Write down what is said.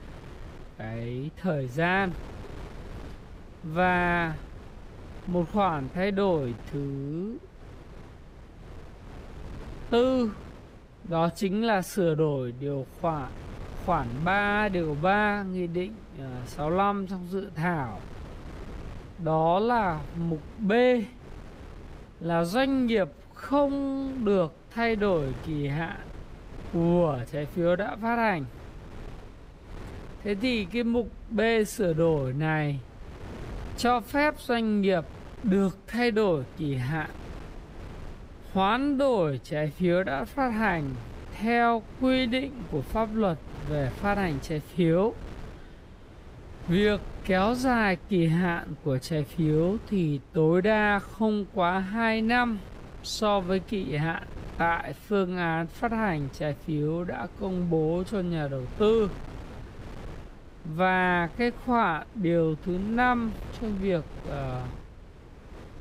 cái thời gian và một khoản thay đổi thứ tư đó chính là sửa đổi điều khoản khoản 3 điều 3 nghị định 65 trong dự thảo đó là mục B là doanh nghiệp không được thay đổi kỳ hạn của trái phiếu đã phát hành. Thế thì cái mục B sửa đổi này cho phép doanh nghiệp được thay đổi kỳ hạn hoán đổi trái phiếu đã phát hành theo quy định của pháp luật về phát hành trái phiếu. Việc kéo dài kỳ hạn của trái phiếu thì tối đa không quá 2 năm so với kỳ hạn tại phương án phát hành trái phiếu đã công bố cho nhà đầu tư. Và cái khoản điều thứ 5 trong việc uh,